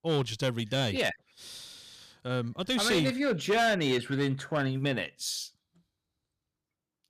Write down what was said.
or just every day. Yeah, um, I do I see. Mean, if your journey is within twenty minutes,